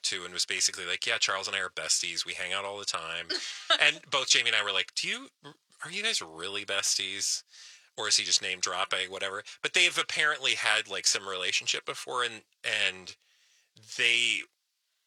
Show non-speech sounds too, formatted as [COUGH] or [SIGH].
to, and was basically like, "Yeah, Charles and I are besties. We hang out all the time." [LAUGHS] and both Jamie and I were like, "Do you? Are you guys really besties, or is he just name dropping, whatever?" But they have apparently had like some relationship before, and and they,